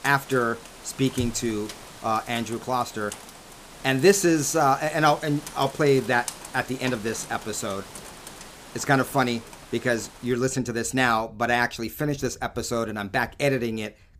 after speaking to uh, Andrew Closter. and this is, uh, and I'll and I'll play that at the end of this episode. It's kind of funny because you're listening to this now, but I actually finished this episode and I'm back editing it